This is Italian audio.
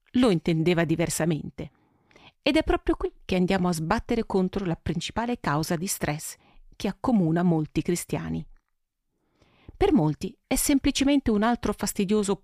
lo intendeva diversamente ed è proprio qui che andiamo a sbattere contro la principale causa di stress che accomuna molti cristiani. Per molti è semplicemente un altro fastidioso